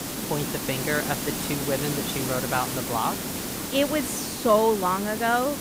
point the finger at the two women that she wrote about in the blog? It was so long ago,